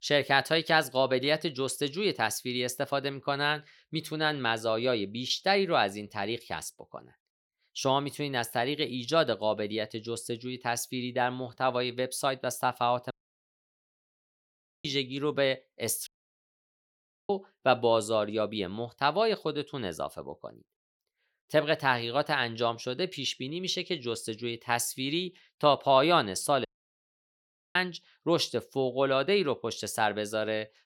شرکت هایی که از قابلیت جستجوی تصویری استفاده میکنن میتونن مزایای بیشتری رو از این طریق کسب بکنن. شما میتونید از طریق ایجاد قابلیت جستجوی تصویری در محتوای وبسایت و صفحات ویژگی رو به استراتژی و بازاریابی محتوای خودتون اضافه بکنید. طبق تحقیقات انجام شده پیش بینی میشه که جستجوی تصویری تا پایان سال 2025 رشد فوق العاده رو پشت سر بذاره